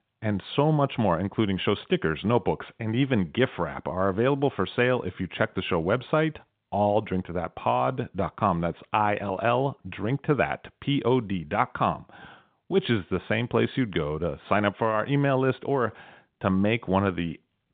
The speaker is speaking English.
and so much more, including show stickers, notebooks, and even gift wrap, are available for sale. If you check the show website, alldrinktothatpod.com. That's I L L drink to that P O D dot com, which is the same place you'd go to sign up for our email list or to make one of the